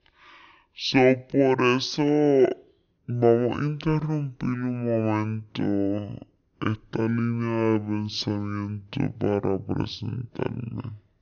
So, por eso vamos a interrumpir un momento esta línea de pensamiento para presentarme.